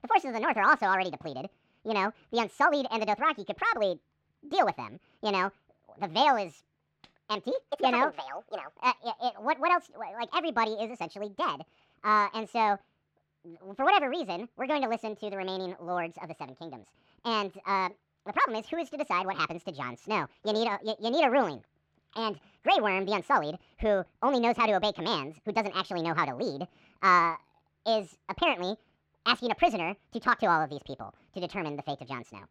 the forces of the north are also already depleted. You know? The unsullied and the Dothraki could probably deal with them, you know. The veil is empty. It's the you fucking know? veil, you know. Uh it, it what what else what, like everybody is essentially dead. Uh and so for whatever reason, we're going to listen to the remaining lords of the Seven Kingdoms. And uh, the problem is who is to decide what happens to Jon Snow? You need, a, you, you need a ruling. And Grey Worm, the unsullied, who only knows how to obey commands, who doesn't actually know how to lead, uh, is apparently asking a prisoner to talk to all of these people. To determine the fate of Jon Snow,